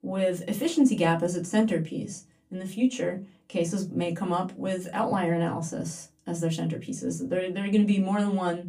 with efficiency gap as its centerpiece, in the future cases may come up with outlier analysis as their centerpieces. There, are going to be more than one